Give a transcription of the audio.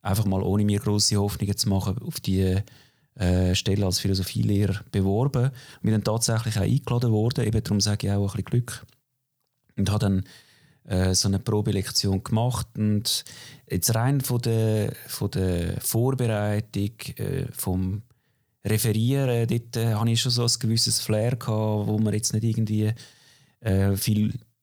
einfach mal ohne mir grosse Hoffnungen zu machen, auf die äh, Stelle als Philosophielehrer beworben. Und bin dann tatsächlich auch eingeladen worden. Eben darum sage ich auch ein bisschen Glück. Und habe dann äh, so eine Probelektion gemacht. Und jetzt rein von der, von der Vorbereitung, äh, vom Referieren, äh, hatte ich schon so ein gewisses Flair, gehabt, wo man jetzt nicht irgendwie äh, viel